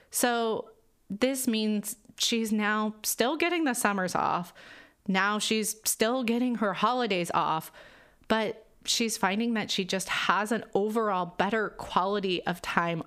So, this means she's now still getting the summers off. Now she's still getting her holidays off, but she's finding that she just has an overall better quality of time